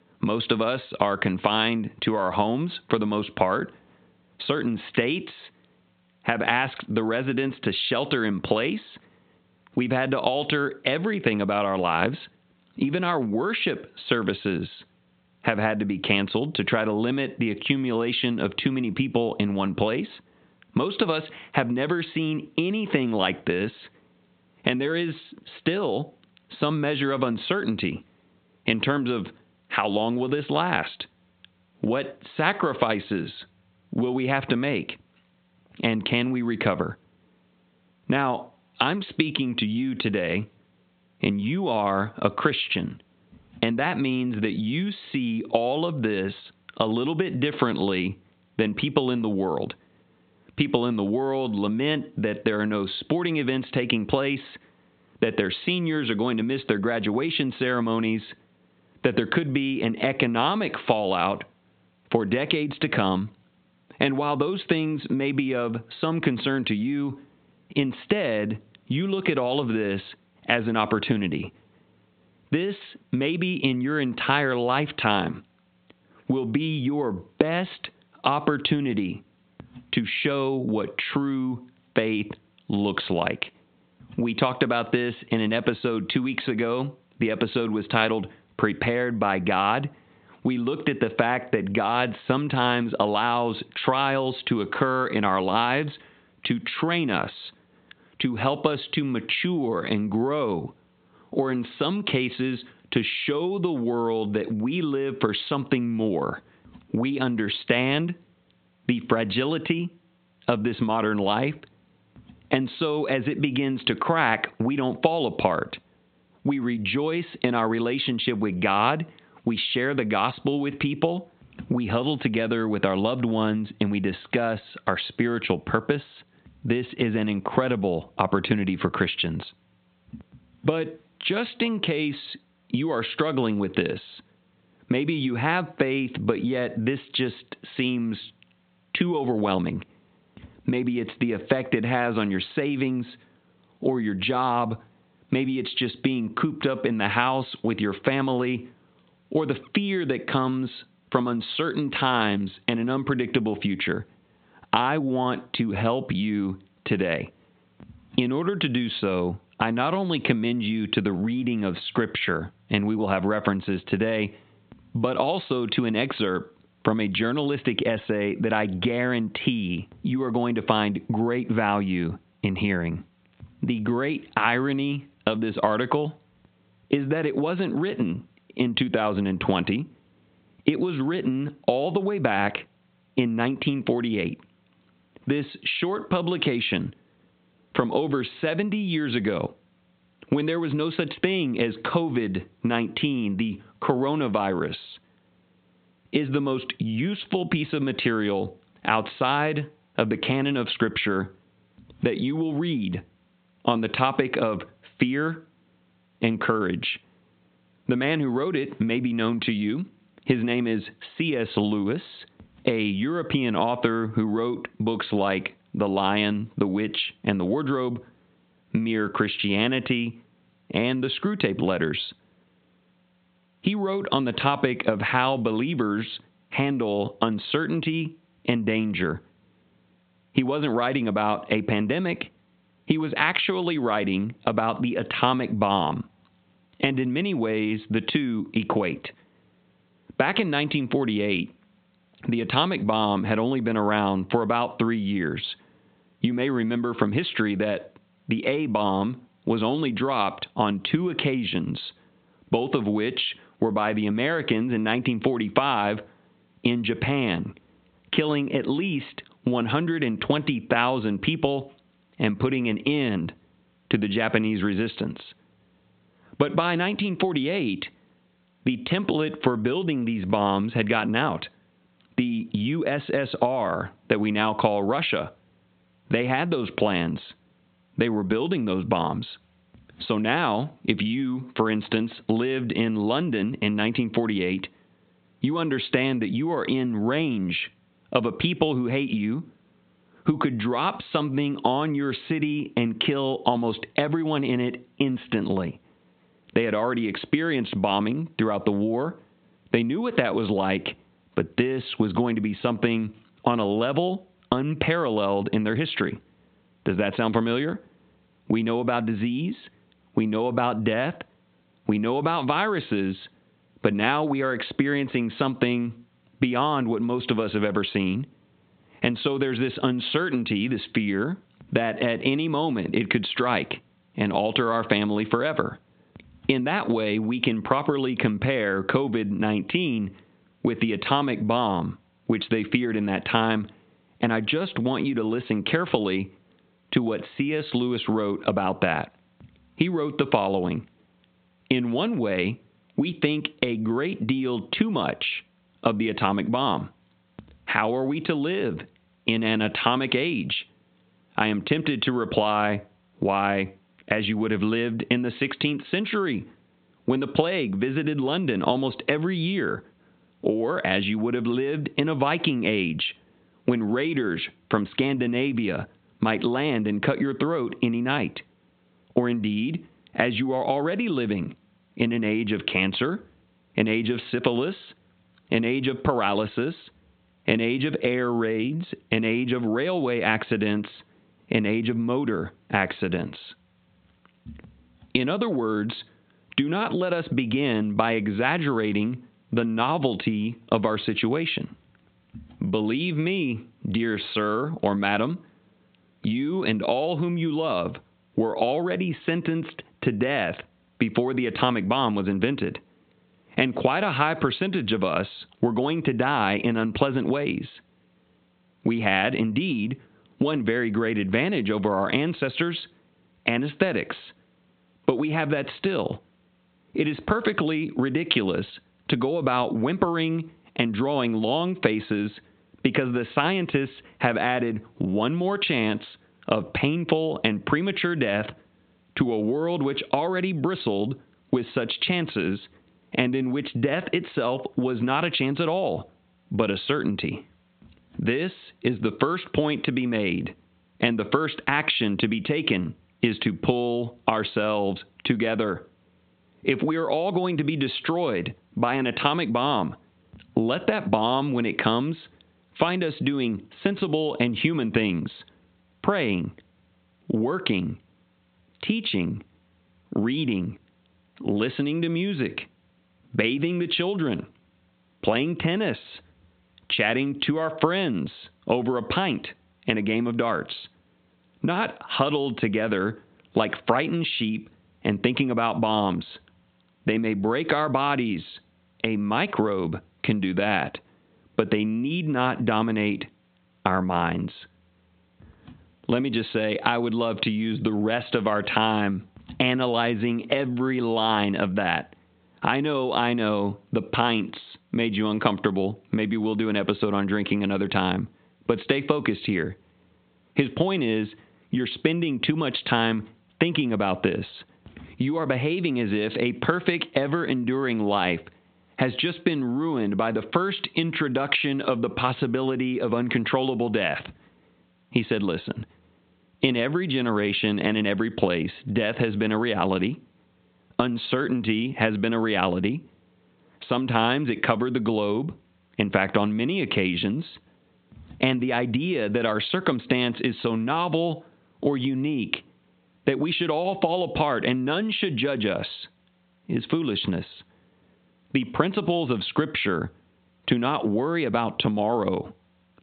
Most of us are confined to our homes for the most part. Certain states have asked the residents to shelter in place. We've had to alter everything about our lives. Even our worship services have had to be canceled to try to limit the accumulation of too many people in one place. Most of us have never seen anything like this, and there is still some measure of uncertainty in terms of how long will this last? What sacrifices will we have to make? And can we recover? Now, I'm speaking to you today and you are a Christian. And that means that you see all of this a little bit differently than people in the world. People in the world lament that there are no sporting events taking place, that their seniors are going to miss their graduation ceremonies, that there could be an economic fallout for decades to come. And while those things may be of some concern to you, instead, you look at all of this. As an opportunity. This, maybe in your entire lifetime, will be your best opportunity to show what true faith looks like. We talked about this in an episode two weeks ago. The episode was titled Prepared by God. We looked at the fact that God sometimes allows trials to occur in our lives to train us. To help us to mature and grow, or in some cases, to show the world that we live for something more. We understand the fragility of this modern life, and so as it begins to crack, we don't fall apart. We rejoice in our relationship with God, we share the gospel with people, we huddle together with our loved ones, and we discuss our spiritual purpose. This is an incredible opportunity for Christians. But just in case you are struggling with this, maybe you have faith, but yet this just seems too overwhelming. Maybe it's the effect it has on your savings or your job. Maybe it's just being cooped up in the house with your family or the fear that comes from uncertain times and an unpredictable future. I want to help you today. In order to do so, I not only commend you to the reading of Scripture, and we will have references today, but also to an excerpt from a journalistic essay that I guarantee you are going to find great value in hearing. The great irony of this article is that it wasn't written in 2020, it was written all the way back in 1948. This short publication from over 70 years ago, when there was no such thing as COVID 19, the coronavirus, is the most useful piece of material outside of the canon of Scripture that you will read on the topic of fear and courage. The man who wrote it may be known to you. His name is C.S. Lewis. A European author who wrote books like The Lion, The Witch, and The Wardrobe, Mere Christianity, and The Screwtape Letters. He wrote on the topic of how believers handle uncertainty and danger. He wasn't writing about a pandemic, he was actually writing about the atomic bomb, and in many ways, the two equate. Back in 1948, the atomic bomb had only been around for about three years. You may remember from history that the A bomb was only dropped on two occasions, both of which were by the Americans in 1945 in Japan, killing at least 120,000 people and putting an end to the Japanese resistance. But by 1948, the template for building these bombs had gotten out. The USSR that we now call Russia, they had those plans. They were building those bombs. So now, if you, for instance, lived in London in 1948, you understand that you are in range of a people who hate you, who could drop something on your city and kill almost everyone in it instantly. They had already experienced bombing throughout the war, they knew what that was like. But this was going to be something on a level unparalleled in their history. Does that sound familiar? We know about disease, we know about death, we know about viruses, but now we are experiencing something beyond what most of us have ever seen. And so there's this uncertainty, this fear that at any moment it could strike and alter our family forever. In that way, we can properly compare COVID 19. With the atomic bomb, which they feared in that time, and I just want you to listen carefully to what C.S. Lewis wrote about that. He wrote the following In one way, we think a great deal too much of the atomic bomb. How are we to live in an atomic age? I am tempted to reply, Why, as you would have lived in the 16th century, when the plague visited London almost every year. Or, as you would have lived in a Viking age, when raiders from Scandinavia might land and cut your throat any night. Or, indeed, as you are already living in an age of cancer, an age of syphilis, an age of paralysis, an age of air raids, an age of railway accidents, an age of motor accidents. In other words, do not let us begin by exaggerating. The novelty of our situation. Believe me, dear sir or madam, you and all whom you love were already sentenced to death before the atomic bomb was invented, and quite a high percentage of us were going to die in unpleasant ways. We had, indeed, one very great advantage over our ancestors anesthetics, but we have that still. It is perfectly ridiculous. To go about whimpering and drawing long faces because the scientists have added one more chance of painful and premature death to a world which already bristled with such chances and in which death itself was not a chance at all, but a certainty. This is the first point to be made, and the first action to be taken is to pull ourselves together. If we are all going to be destroyed, By an atomic bomb, let that bomb, when it comes, find us doing sensible and human things praying, working, teaching, reading, listening to music, bathing the children, playing tennis, chatting to our friends over a pint and a game of darts. Not huddled together like frightened sheep and thinking about bombs. They may break our bodies. A microbe can do that, but they need not dominate our minds. Let me just say, I would love to use the rest of our time analyzing every line of that. I know, I know, the pints made you uncomfortable. Maybe we'll do an episode on drinking another time, but stay focused here. His point is, you're spending too much time thinking about this. You are behaving as if a perfect, ever enduring life. Has just been ruined by the first introduction of the possibility of uncontrollable death. He said, Listen, in every generation and in every place, death has been a reality. Uncertainty has been a reality. Sometimes it covered the globe, in fact, on many occasions. And the idea that our circumstance is so novel or unique that we should all fall apart and none should judge us is foolishness the principles of scripture to not worry about tomorrow